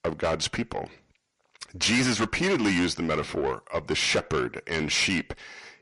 of God's people. Jesus repeatedly used the metaphor of the shepherd and sheep